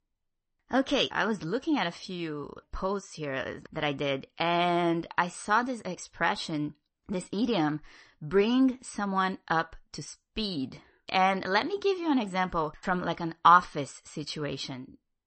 Okay, I was looking at a few posts here that I did, and I saw this expression, this idiom bring someone up to speed. And let me give you an example from like an office situation,